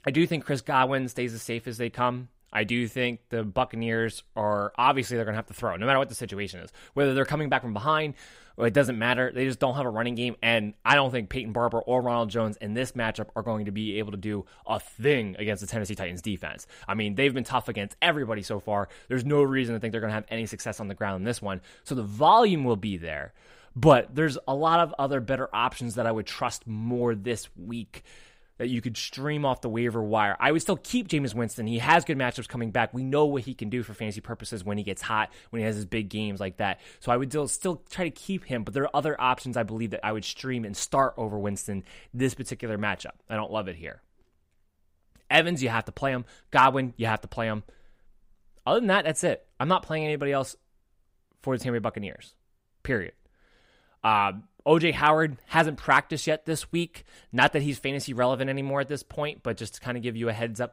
I do think Chris Godwin stays as safe as they come. I do think the Buccaneers are obviously they're going to have to throw no matter what the situation is whether they're coming back from behind it doesn't matter they just don't have a running game and I don't think Peyton Barber or Ronald Jones in this matchup are going to be able to do a thing against the Tennessee Titans defense I mean they've been tough against everybody so far there's no reason to think they're going to have any success on the ground in this one so the volume will be there but there's a lot of other better options that I would trust more this week. That you could stream off the waiver wire. I would still keep James Winston. He has good matchups coming back. We know what he can do for fantasy purposes when he gets hot, when he has his big games like that. So I would still try to keep him. But there are other options I believe that I would stream and start over Winston this particular matchup. I don't love it here. Evans, you have to play him. Godwin, you have to play him. Other than that, that's it. I'm not playing anybody else for the Tampa Bay Buccaneers. Period. Um uh, O.J. Howard hasn't practiced yet this week. Not that he's fantasy relevant anymore at this point, but just to kind of give you a heads up